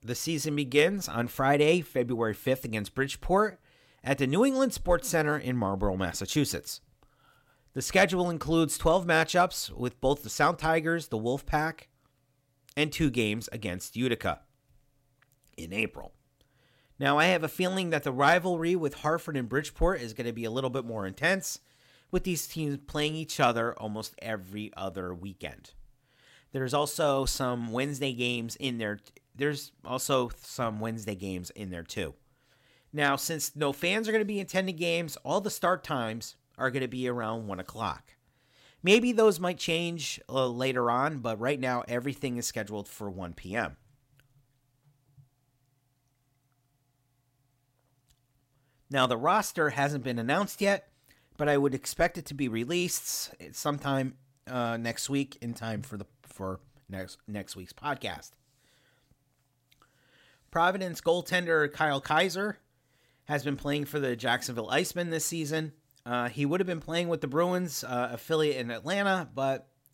The season begins on Friday, February 5th, against Bridgeport at the New England Sports Center in Marlborough, Massachusetts. The schedule includes 12 matchups with both the Sound Tigers, the Wolfpack, and two games against Utica in April. Now, I have a feeling that the rivalry with Hartford and Bridgeport is going to be a little bit more intense, with these teams playing each other almost every other weekend. There's also some Wednesday games in their... T- there's also some Wednesday games in there too. Now, since no fans are going to be attending games, all the start times are going to be around 1 o'clock. Maybe those might change a later on, but right now everything is scheduled for 1 p.m. Now, the roster hasn't been announced yet, but I would expect it to be released sometime uh, next week in time for, the, for next, next week's podcast. Providence goaltender Kyle Kaiser has been playing for the Jacksonville Icemen this season. Uh, he would have been playing with the Bruins uh, affiliate in Atlanta, but